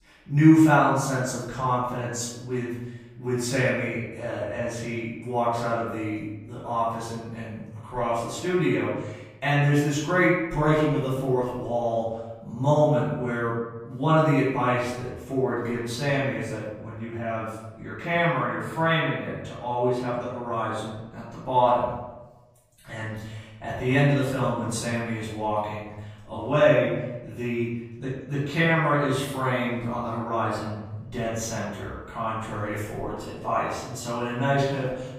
newfound sense of confidence with with Sammy uh, as he walks out of the, the office and, and across the studio. And there's this great breaking of the fourth wall moment where one of the advice that Ford gives Sammy is that when you have your camera and you're framing it, to always have the horizon at the bottom. And at the end of the film, when Sammy is walking away, the the the camera is framed on the horizon dead center contrary to Ford's advice and so in a nice kind of